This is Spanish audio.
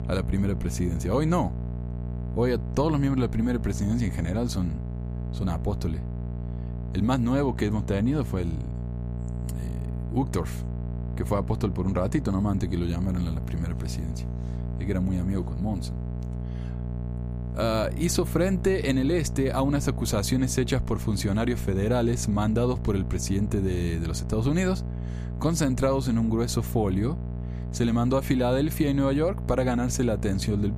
a la primera presidencia. Hoy no. Hoy a todos los miembros de la primera presidencia en general son, son apóstoles. El más nuevo que hemos tenido fue el eh, Uktorf, que fue apóstol por un ratito nomás antes que lo llamaron a la primera presidencia. Y que era muy amigo con Monson. Uh, hizo frente en el este a unas acusaciones hechas por funcionarios federales mandados por el presidente de, de los Estados Unidos, concentrados en un grueso folio. Se le mandó a Filadelfia y Nueva York para ganarse la atención del